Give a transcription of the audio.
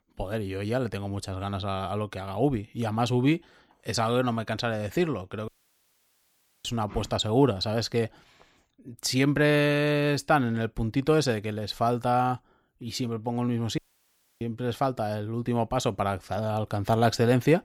poder, yo ya le tengo muchas ganas a lo que haga Ubi. Y además, Ubi es algo que no me cansaré de decirlo. Creo que es una apuesta segura. Sabes que siempre están en el puntito ese de que les falta, y siempre pongo el mismo símil, siempre les falta el último paso para alcanzar la excelencia.